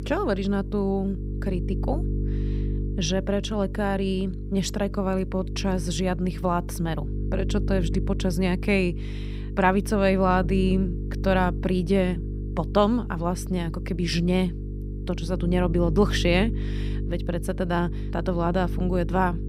Čo hovoríš na tú kritiku, že prečo lekári neštrajkovali počas žiadnych vlád smeru. Prečo to je vždy počas nejakej pravicovej vlády, ktorá príde potom a vlastne ako keby žne to, čo sa tu nerobilo dlhšie. Veď predsa teda táto vláda funguje dva